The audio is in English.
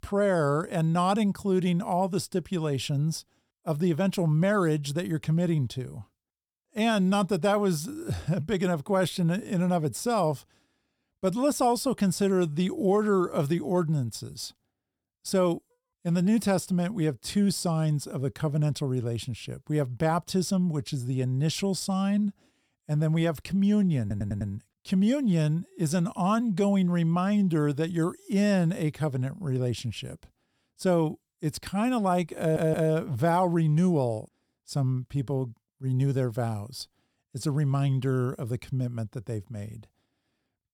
prayer and not including all the stipulations of the eventual marriage that you're committing to? And not that that was a big enough question in and of itself, but let's also consider the order of the ordinances. So in the New Testament, we have two signs of a covenantal relationship we have baptism, which is the initial sign. And then we have communion. Communion is an ongoing reminder that you're in a covenant relationship. So it's kind of like a vow renewal. Some people renew their vows, it's a reminder of the commitment that they've made.